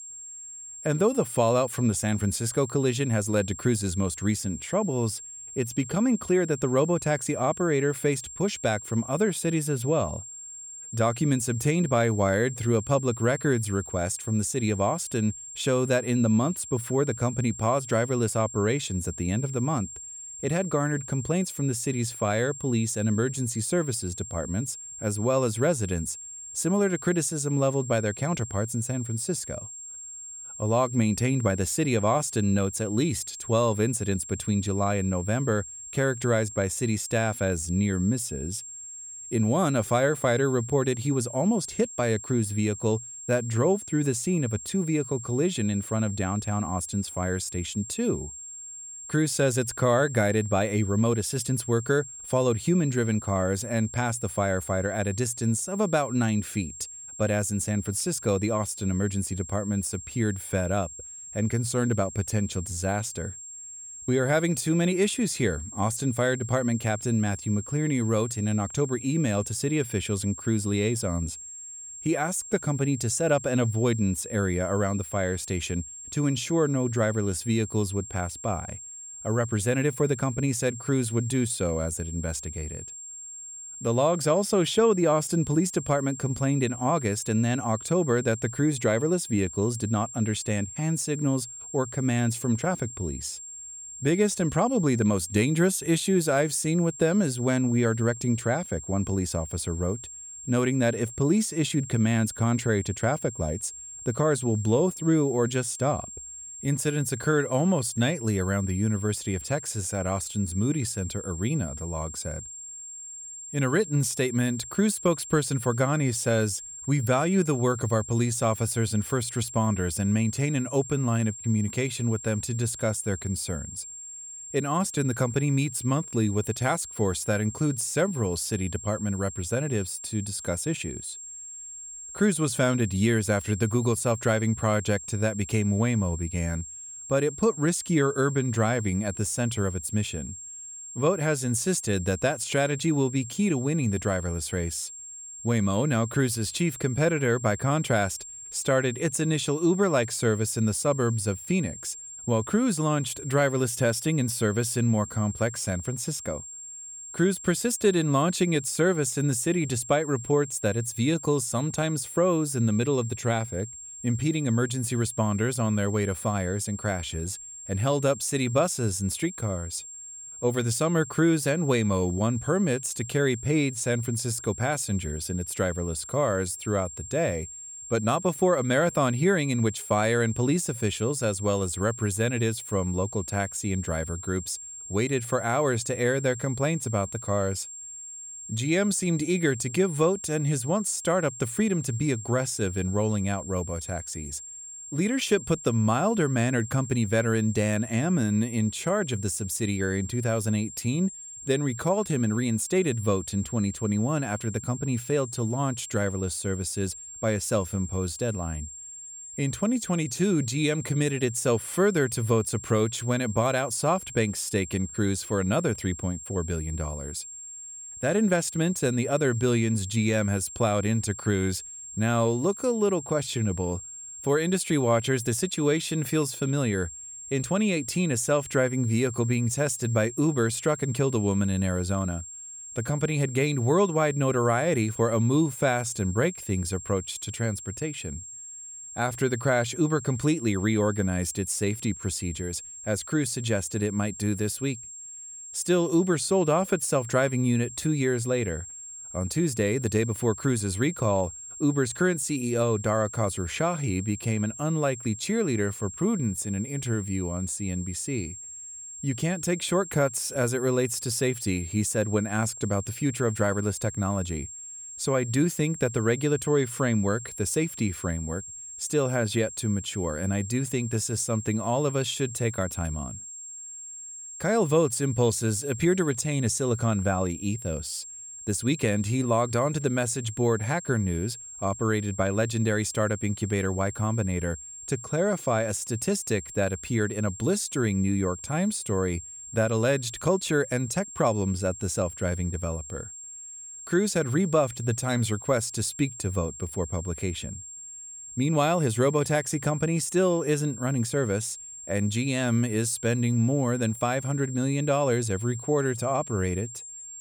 And though the fallout from the San Francisco collision has led to Cruz's most recent troubles, it's becoming clear that the robo taxi operator faced pushback from other cities as well. Documents obtained by Wired through a public records request from the city of Austin show that in the months before the company paused driverless operations at the end of the month, it had garnered complaints from the city's fire, police, and emergency services departments, as well as residents, similar to criticism leveled by their counterparts in San Francisco. A log maintained by the City of Austin notes at least 12 incidents between July and November, characterized by city staff as near misses. In one, a firefighter reported he was almost hit by a cruise vehicle that drove through the scene of a two vehicle collision in front of downtown Austin's Fire Station 2. Cruise says its car, guided by a remote assistance worker, followed human driven cars and passed the firefighter at a distance of about nine feet. But as in San Francisco, the Austin Emergency Departments appeared fed up and concerned about potential disaster. We are having too many issues here, Austin Fire Department Captain Matthew McClearney wrote in an October email to city officials and crews liaisons. He asked the company to set up an avoidance area around the fire station to ensure no driverless vehicles would pass by. A representative for the company said crews would do so as it investigated. The logs also show the Austin Police Department complained in August and then October that the crew's driverless vehicles did not understand hand signals or commands from traffic police. Biggest and probably the most dangerous issues I've seen with them is when we are directing traffic, one police officer wrote, noting that if police issued commands contrary to traffic lights, the cars will blow through or just stop. Incidents occurred almost nightly around the University of Texas at Austin's Moody Center Arena, the log said. In a written statement, Cruise spokesperson Forgani says, We value the work of our police officers and first responders and maintain an open line of communication with them to discuss their concerns. In Austin, the company meets monthly with a task force that includes several city department representatives to discuss issues. Cruise was founded years after the Google self driving project that became Waymo began, but it put riskier urban driving at the center of its mission. Vote has insisted that that strategy will be key to winning the driverless race. Waymo, now Cruz's chief competitor, by contrast, started its initial Uber like service in the suburbs of Phoenix, while Cruz launched driverless testing and service in more complex San Francisco. Cruz persisted in launching its service in the city despite reports that its vehicles sometimes froze in the middle of the traffic, impeding emergency responders on their way to fires and crashes, and held up city buses and streetcars over the summer cruise and waymo won permits to carry paid san francisco passengers in its driverless cars throughout the day but not before a marathon hearing in which fire and police officials as well as representatives from local taxi and driver groups waited for hours to air their complaints about the cars gm seemed eager to give vote and his once startup the freedom to be aggressive in rolling out robo taxis Leadership put the milder-mannered company veteran Dan Ammon in charge of the subsidiary in 2018. Then recalled him and reinstated Vote in 2021 after the company failed to launch driverless services by a self-imposed deadline. In 2022, GM committed itself further to Vote's approach when it bought out SoftBank's stake in Cruise for another $3.4 billion. That investment and the other billions GM has plowed into Cruise now look a little questionable. For industry watchers, the situation feels familiar. In 2018, a self driving vehicle being tested by Uber struck and killed a woman in Arizona. The company had gained worldwide notoriety for a move fast and break things approach to transportation. After the crash, Uber completely reorganized its safety procedures, as Cruz suggested it might do this week. Still, Uber sold off its self driving unit two years later. On Tuesday, the day before Cruz's recall, Uber's current CEO Dara Khosrowshahi became an unlikely cheerleader for prudence in an interview on CNBC. "You can't take shortcuts as it relates to safety," he said when asked about the future of driverless technology. "So I do think that the regulatory framework, the safety framework, still has yet to mature and I do think this is something all of us should take our time on." Kyle Vogt's Impulses appear to retain a Silicon Valley ethos. This weekend he logged on to the message board Hacker News, operated by legendary startup incubator Y Combinator, to clarify a statistic that appeared in a blistering New York Times story that alleged culture and tech problems at the self-driving developer. Cruz had rebuffed the Times request to speak to vote before publication. Meanwhile, his robo-taxi company still isn't running service and GM is spending more than 500 million dollars every quarter to operate it